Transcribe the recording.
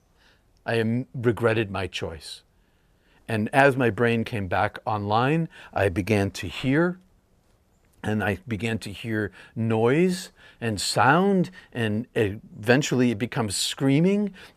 i regretted my choice and as my brain came back online i began to hear and i began to hear noise and sound and eventually it becomes screaming